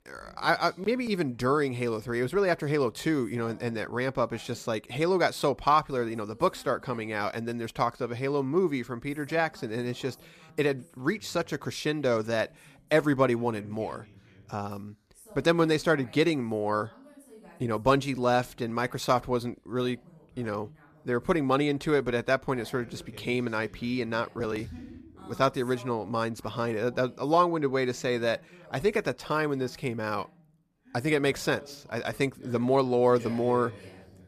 I, I, maybe even during Halo Three it was really after Halo Two you know and, and that ramp up is just like Halo got so popular that you know the books start coming out and then there's talks of a Halo movie from Peter Jackson and it's just it had reached such a crescendo that everybody wanted more, um, but then when they started getting more, you know Bungie left and Microsoft wasn't really you know. They were putting money into it, but at that point, it sort of just became an IP and not really without the original minds behind it. A long-winded way to say that. I think at the time when this came out, I think it makes sense. I I think the more lore, the more